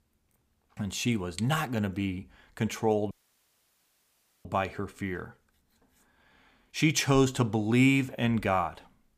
And she was not going to be controlled by her fear. She chose to believe in God.